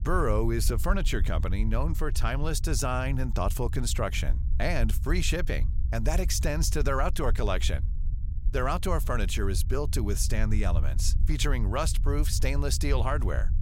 Burrow is a furniture company known for timeless design and thoughtful construction. And free shipping. And that extends to their outdoor collection. Their outdoor furniture is built to withstand the elements, featuring rust-proof stainless steel hardware,